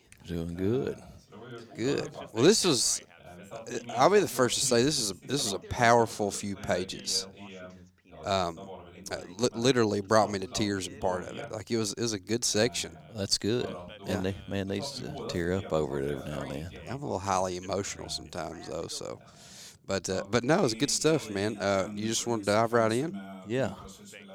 Doing good good well this was i'll be the first to say this is a, this is a powerful few pages um literally brought me to tears in part of it like it was it was a good section well, that's good and yeah. they, man needs to tear up over it every now and then i'm a little highly emotional sometimes though so but uh but no it's good stuff man uh you just want to dive right in yeah